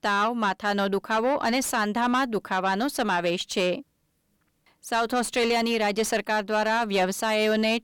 તાવ માથાનો દુખાવો અને સાંધામાં દુખાવાનો સમાવેશ છે સાઉથ ઓસ્ટ્રેલિયાની રાજ્ય સરકાર દ્વારા વ્યવસાયોને